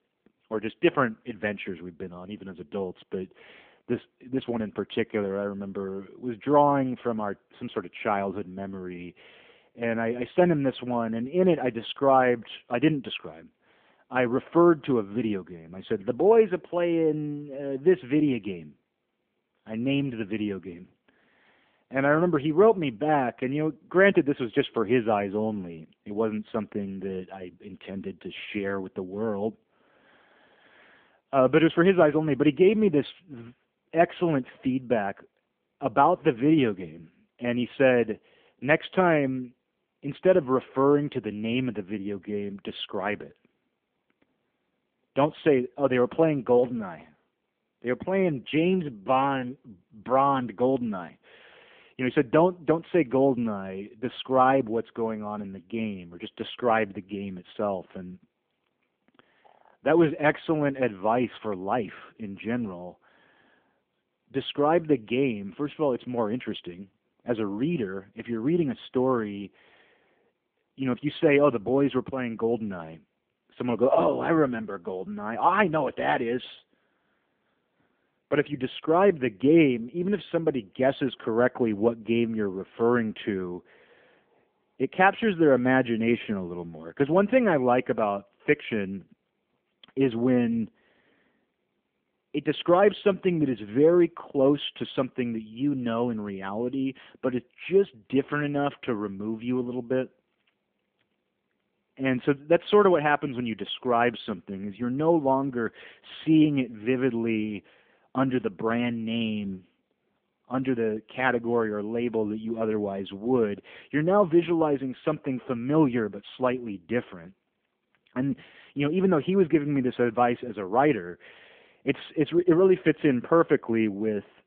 or just different adventures we've been on even as adults but this, this one in particular i remember was drawing from our some sort of childhood memory and I, I sent him this one and in it i described i didn't describe i referred to a video game i said the boys are playing uh, this video game i named the video game and i remember he wrote me back and you know granted this was just for his eyes only it wasn't something that i intended to share with the world uh, but it was for his eyes only but he gave me this v- excellent feedback about the video game and he said next time instead of referring to the name of the video game describe it don't say oh they were playing goldeneye they were playing james bond Brand goldeneye you know, he said, "Don't don't say Goldeneye. Describe what's going on in the game, or just describe the game itself." And that was excellent advice for life in general. Describe the game first of all; it's more interesting as a reader. If you're reading a story, you know, if you say, "Oh, the boys were playing Goldeneye," someone will go, "Oh, I remember Goldeneye. Oh, I know what that is." but if you describe the game, even if somebody guesses correctly what game you're referring to, it captures their imagination a little more. because one thing i like about fiction is when it describes something that is very close to something that you know in reality, but it's just different enough to remove you a little bit. and so that's sort of what happens when you describe something is you're no longer seeing it vividly under the brand name under the category or label that you otherwise would you're now visualizing something familiar but slightly different and you know even though he was giving me this advice as a writer it's it's it really fits in perfectly with